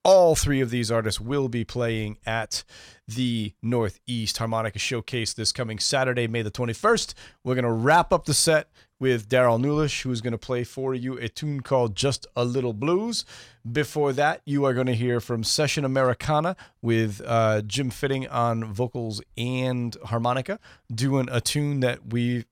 All three of these artists will be playing at the Northeast Harmonica Showcase this coming Saturday, May the 21st. We're going to wrap up the set. With Daryl Nulish, who's going to play for you a tune called "Just a Little Blues." Before that, you are going to hear from Session Americana with uh, Jim Fitting on vocals and harmonica, doing a tune that we,